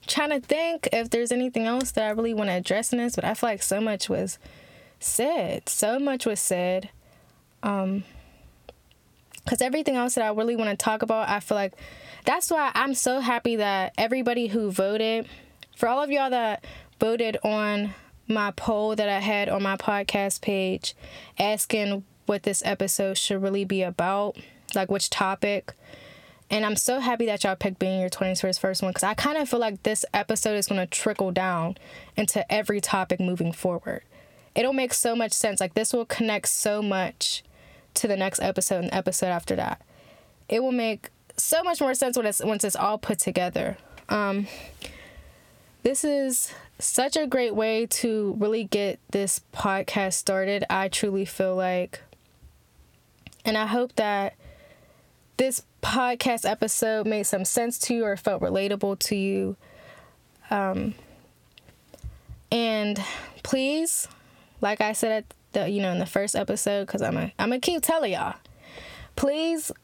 trying to think if there's anything else that I really want to address in this, but I feel like so much was said. So much was said. Because um, everything else that I really want to talk about, I feel like that's why I'm so happy that everybody who voted, for all of y'all that voted on my poll that I had on my podcast page, Asking what this episode should really be about, like which topic. And I'm so happy that y'all picked being your 21st first one because I kind of feel like this episode is gonna trickle down into every topic moving forward. It'll make so much sense. Like this will connect so much to the next episode and episode after that. It will make so much more sense when it's once it's all put together. Um this is such a great way to really get this podcast started. I truly feel like, and I hope that this podcast episode made some sense to you or felt relatable to you. Um, and please, like I said, at the you know in the first episode, because I'm a I'm gonna keep telling y'all, please